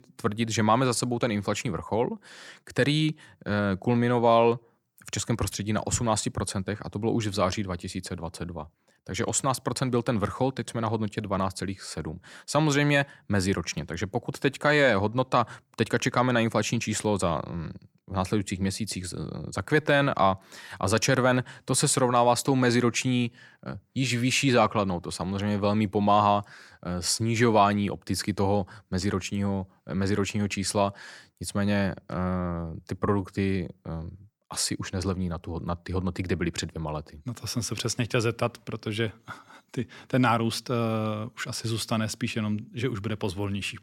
tvrdit, že máme za sebou ten inflační vrchol, který kulminoval v českém prostředí na 18% a to bylo už v září 2022. Takže 18% byl ten vrchol, teď jsme na hodnotě 12,7. Samozřejmě meziročně, takže pokud teďka je hodnota, teďka čekáme na inflační číslo za v následujících měsících za květen a, a za červen, to se srovnává s tou meziroční již vyšší základnou. To samozřejmě velmi pomáhá snižování opticky toho meziročního, meziročního čísla. Nicméně ty produkty asi už nezlevní na, tu, na ty hodnoty, kde byly před dvěma lety. Na no to jsem se přesně chtěl zeptat, protože ty, ten nárůst uh, už asi zůstane spíš jenom, že už bude pozvolnější